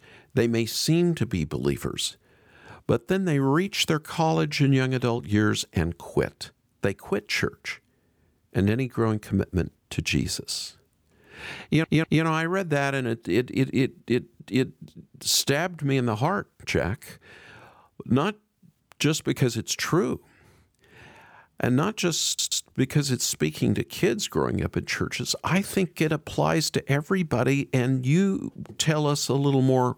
they may seem to be believers, but then they reach their college and young adult years and quit. They quit church and any growing commitment to Jesus. You know, I read that and it, it, it, it, it, it stabbed me in the heart, Jack, not just because it's true. And not just because it's speaking to kids growing up in churches. I think it applies to everybody. And you tell us a little more